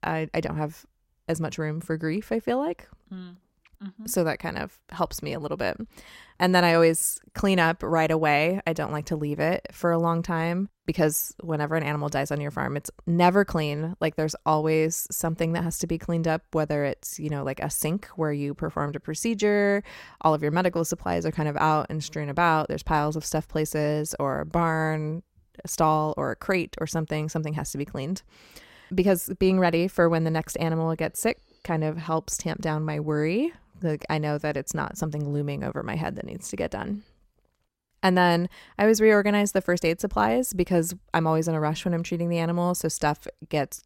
I, I don't have as much room for grief, I feel like. Mm. Mm-hmm. So that kind of helps me a little bit. And then I always clean up right away. I don't like to leave it for a long time because whenever an animal dies on your farm, it's never clean. Like there's always something that has to be cleaned up, whether it's, you know, like a sink where you performed a procedure, all of your medical supplies are kind of out and strewn about. There's piles of stuff places, or a barn, a stall, or a crate or something. Something has to be cleaned because being ready for when the next animal gets sick kind of helps tamp down my worry. Like, I know that it's not something looming over my head that needs to get done. And then I always reorganize the first aid supplies because I'm always in a rush when I'm treating the animals. So stuff gets